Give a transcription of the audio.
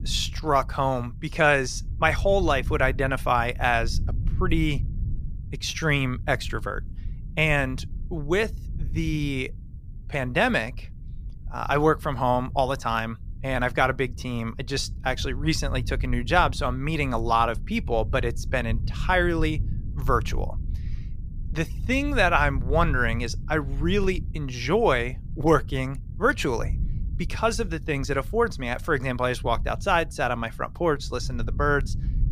struck home because my whole life would identify as a pretty extreme extrovert. And with the pandemic, uh, I work from home all the time and I've got a big team. I just actually recently took a new job. So I'm meeting a lot of people, but it's been entirely virtual. The thing that I'm wondering is I really enjoy working virtually because of the things it affords me. For example, I just walked outside, sat on my front porch, listened to the birds,